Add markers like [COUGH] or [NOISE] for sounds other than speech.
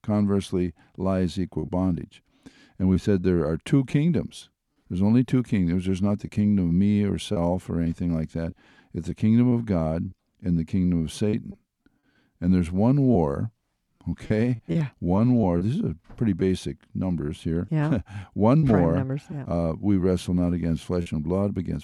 Conversely, lies equal bondage. And we said there are two kingdoms. There's only two kingdoms. There's not the kingdom of me or self or anything like that, it's the kingdom of God and the kingdom of Satan. And there's one war. Okay, yeah, one war. this is a pretty basic numbers here. yeah [LAUGHS] one Prime war numbers, yeah. Uh, we wrestle not against flesh and blood, but